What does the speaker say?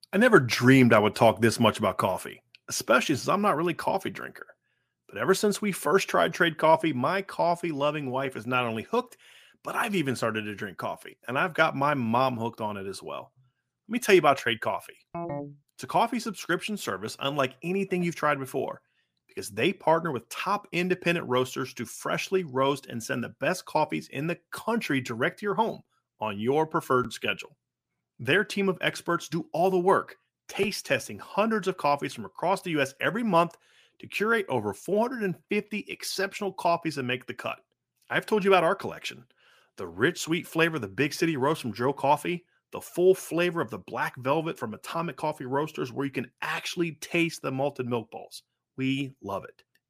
I never dreamed I would talk this much about coffee, especially since I'm not really a coffee drinker. But ever since we first tried Trade Coffee, my coffee loving wife is not only hooked, but I've even started to drink coffee, and I've got my mom hooked on it as well. Let me tell you about Trade Coffee. It's a coffee subscription service, unlike anything you've tried before because they partner with top independent roasters to freshly roast and send the best coffees in the country direct to your home on your preferred schedule their team of experts do all the work taste testing hundreds of coffees from across the us every month to curate over 450 exceptional coffees that make the cut i've told you about our collection the rich sweet flavor of the big city roast from joe coffee the full flavor of the black velvet from atomic coffee roasters where you can actually taste the malted milk balls we love it.